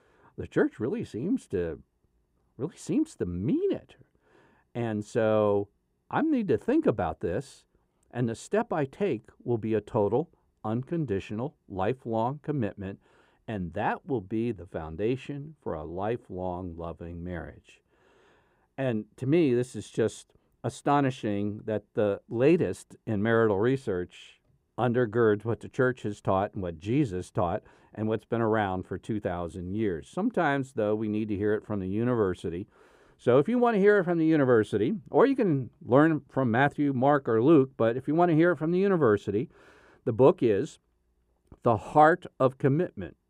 The church really seems to, really seems to mean it. And so I need to think about this. And the step I take will be a total, unconditional, lifelong commitment, and that will be the foundation for a lifelong, loving marriage. And to me, this is just astonishing that the latest in marital research undergirds what the church has taught and what Jesus taught and what's been around for 2,000 years. Sometimes, though, we need to hear it from the university. So, if you want to hear it from the university, or you can learn from Matthew, Mark, or Luke, but if you want to hear it from the university, the book is The Heart of Commitment,